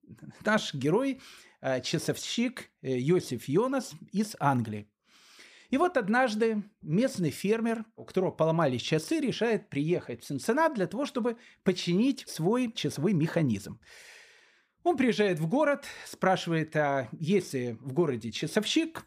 наш герой, часовщик Йосиф Йонас из Англии. И вот однажды местный фермер, у которого поломались часы, решает приехать в Цинциннат для того, чтобы починить свой часовой механизм. Он приезжает в город, спрашивает, а есть ли в городе часовщик.